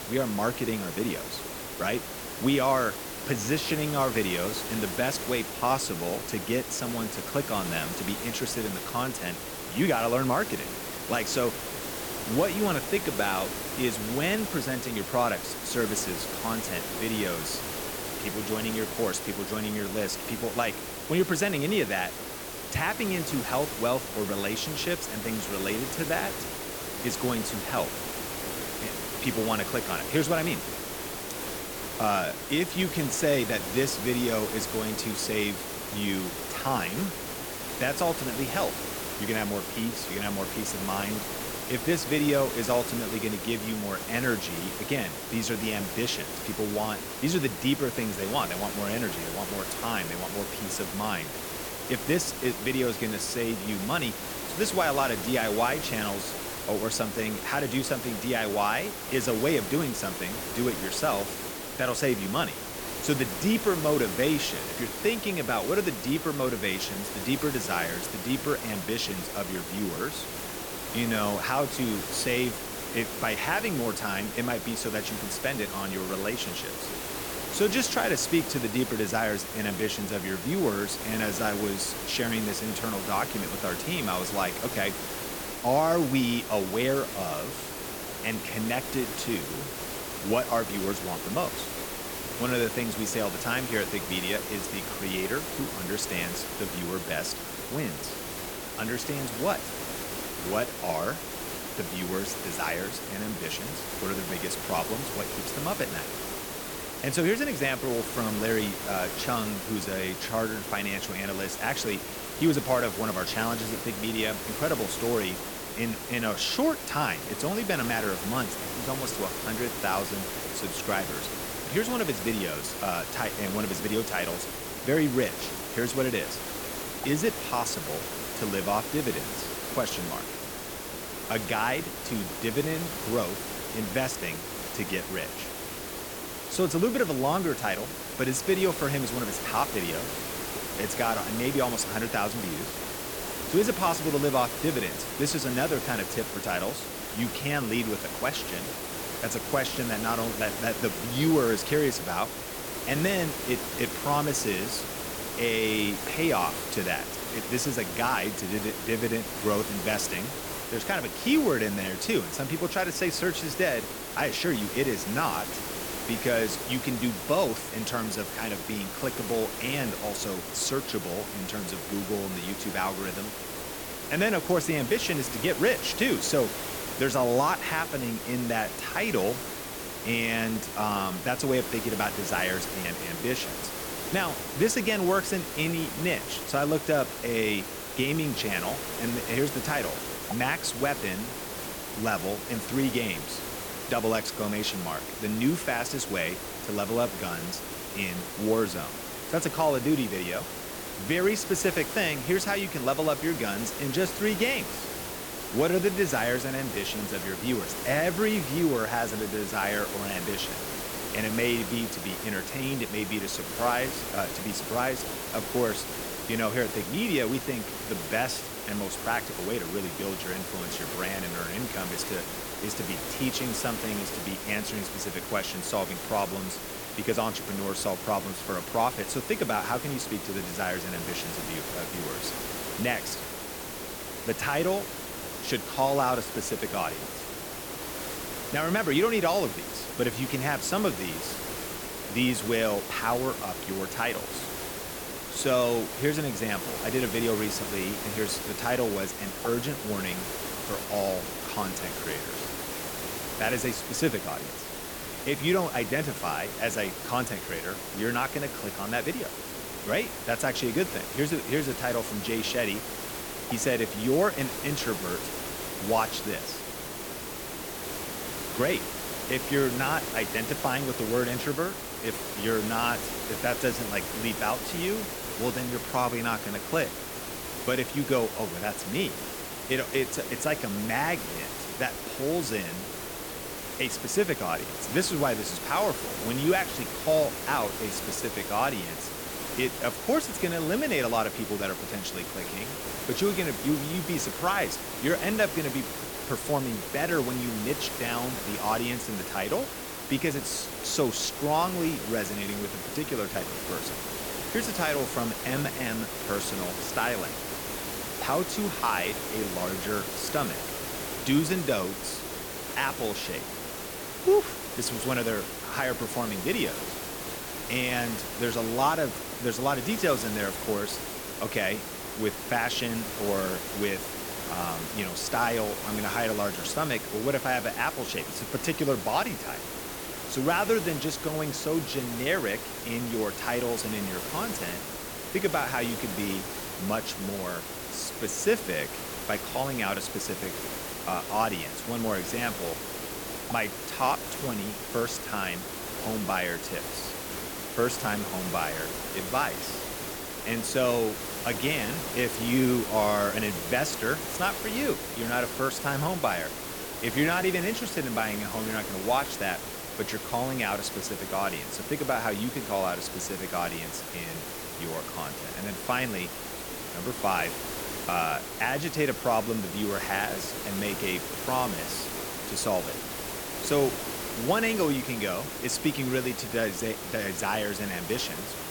we are marketing our videos. Right? We are positioning our videos in the best way possible to get someone to click on them to be interested in the content. You got to learn marketing. Like, so what you want to think about is when presenting your products, services, content, videos, people joining your course, people joining your list, people like when you're presenting any of that, tapping into health, wealth, or relationships and things related to that is going to help. People want to click on it. Here's what I mean. Uh, if you can say that this video is going to save you time, that's ultimately health. You're gonna have more peace. You're gonna have more peace of mind. If this video is ultimately gonna give you more energy, again, these are the ambitions. People want, these are the deeper things they want. They want more energy. They want more time. They want more peace of mind. If this video is gonna save you money, so this is why a lot of DIY channels or something, how to do something DIY is a way of doing something, do it yourself that'll save you money. So the deeper motivation, if you're thinking about what are the deeper motivations, the deeper desires, the deeper ambitions of your viewers, you know, how to save if, by having more time, it might be so that you can spend it on your relationships. So just try to speak to the deeper desires and ambitions of your viewers, and as I was sharing this internal document with our team, I was like, okay, are we aware of and connected to what our viewers want the most. One of the things we say all the time here at Think Media is the creator who understands the viewer best wins. Understands what? What are the viewers' desires and ambitions? What are their biggest problems? What keeps them up at night? And so here's an example from Larry uh, Chung, who's a chartered financial analyst. Actually, he was a part of one of our challenges at Think Media. Incredible story. In, in a short time, it's only been a matter of months, and he's almost to 100,000 subscribers. But here's one of his videos uh, ti- and one of his video titles Very Rich. Here's what it is Is it possible to live off dividends? Question mark. A guide to dividend growth investing to get rich so it's a little bit of a longer title but his video for him is one of his top videos it's got maybe almost 100000 views so is it possible to live off dividends this is another kind of tip for titles you can lead with a question that's a question that not only that that the viewer is curious about and then it it promises a payoff to that it, this is a guide to d- dividend growth investing there's kind of a keyword in there too and some people try to say search is dead i assure you it is not because you can do both in terms of kind of being clickable and also searchable in terms of Google and the YouTube algorithm. And then, of course, the ambition is to get rich too. So there's a lot happening in that title. And um, that's a way of thinking about desires and ambitions. Now, this again works in any niche. So I looked up a gaming channel and here's the title Max Weapon Level in Three Games double exclamation mark the new fastest way to level up guns in warzone so that's a call of duty video very specific thing here's how you can level up your guns in just three games. what are the desires and ambitions of your viewers every viewer has a desire or ambition and it may be to be entertained it may be to surprise uh, to be surprised of course. You know, here at Think Media, we think the best and most practical way to really build your influence, your brand, and earn income is to, is to be teaching something, is to be answering specific questions, solving problems, because entrepreneurs solve problems for a profit. So think about how can you speak to the desires and ambitions of you, uh, viewers? Next, the title should call out a specific audience. Now, remember, you don't need all of these, but if you can have some of these, these will power up your titles so here's an example i did a video recently and here's the title was an urgent warning for all content creators that is a specific audience if you don't identify as a content creator you're not going to click on that video great that's actually a good thing here's a, here's a title from jay shetty he said if you're an introvert watch this great if you're not identifying with the word introvert if you're not if that doesn't like leap out to you well then you're probably not going to click but if you go oh well, that's me it, it's, it's like a magnet that pulls in a specific audience this is why this is powerful when you actually call out a specific audience it of course it's going to eliminate a lot of people that are potentially clicking but you're gonna, you, you'd be surprised you're end up going to be performing better when you niche down the audience in the title because it's so strongly resonating with a particular type of person Here's a title from MM Personal Styling: How to Hide a Larger Stomach. Do's and Don'ts. Apple Shape. Whew, this was one of their higher performing videos, and there's a lot of there's a lot of details in there. Of course, okay with fashion or with um, you know style, I'm going to hide a larger stomach. Well, what if I have an apple shape? It's a particular body type. So, rather than just going so generic in your titles and in your content, think about how you could be much more specific by calling out a specific uh, audience. One more example my top 20 first time homebuyer tips, first time homebuyer advice. And so, again, if you are an investor, it's not for you. You're not a first time homebuyer. If you're not even interested in buying a home, you're not gonna watch that, but you're calling out a specific audience. So think about how you can call out a specific audience in your content. And then finally, number five, uh, agitate a problem the viewer has and make a promise to solve it. So one angle you can go is speaking really to de- desires and ambitions.